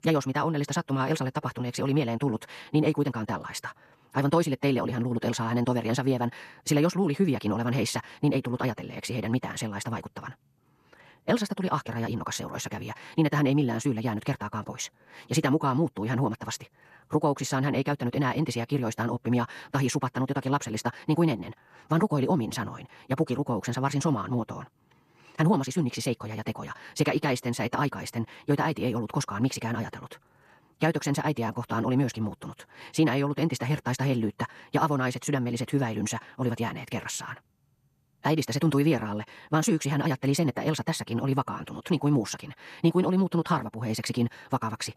Ja jos mitä onnellista sattumaa Elsalle tapahtuneeksi oli mieleen tullut, niin ei kuitenkaan tällaista. Aivan toisille teille oli hän luullut Elsaa hänen toveriensa vievän, sillä jos luuli hyviäkin olevan heissä, niin ei tullut ajatelleeksi heidän mitään sellaista vaikuttavan. Elsasta tuli ahkera ja innokas seuroissa käviä, niin että hän ei millään syyllä jäänyt kertaakaan pois. Ja sitä mukaan muuttui hän huomattavasti. Rukouksissaan hän ei käyttänyt enää entisiä kirjoistaan oppimia, tahi supattanut jotakin lapsellista niin kuin ennen, vaan rukoili omin sanoin ja puki rukouksensa varsin somaan muotoon. Hän huomasi synniksi seikkoja ja tekoja, sekä ikäistensä että aikaisten, joita äiti ei ollut koskaan miksikään ajatellut. Käytöksensä äitiään kohtaan oli myöskin muuttunut. Siinä ei ollut entistä herttaista hellyyttä ja avonaiset sydämelliset hyväilynsä olivat jääneet kerrassaan. Äidistä se tuntui vieraalle, vaan syyksi hän ajatteli sen, että Elsa tässäkin oli vakaantunut, niin kuin muussakin, niin kuin oli muuttunut harvapuheiseksikin vakavaksi,